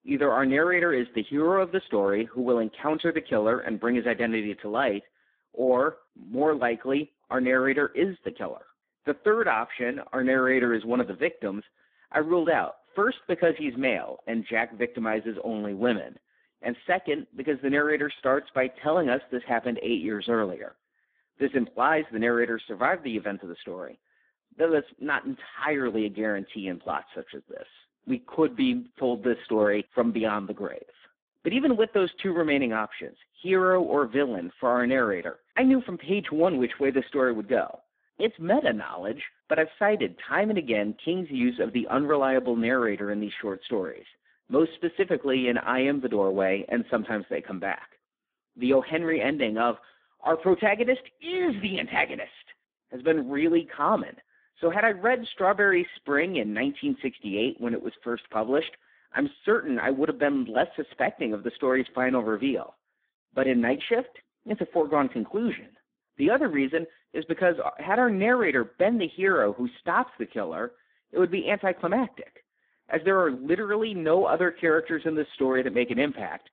Either our narrator is the hero of the story who will encounter the killer and bring his identity to light, or, more likely, our narrator is the killer. The third option, our narrator is one of the victims, I ruled out. First, because he's male and Jack victimizes only women. And second, because the narrator starts by telling us this happened eight years earlier. This implies the narrator survived the events of the story, though that's not entirely a guarantee in plots such as this. We could be told this story from beyond the grave. But even with those two remaining options, hero or villain, for our narrator, I knew from page one which way the story would go. It's meta knowledge, but I've cited time and again King's use of the unreliable narrator in these short stories. Most specifically in I Am the Doorway and Sometimes They Come Back. The O'Henry ending of Our Protagonist IS the Antagonist has been really common. So had I read Strawberry Spring in 1968 when it was first published, I'm certain I would have been less suspecting of the story's final reveal. But in Night Shift, it's a foregone conclusion. The other reason is because had our narrator been the hero who stops the killer, it would be anticlimactic. As there are literally no other characters in this story that make an impact,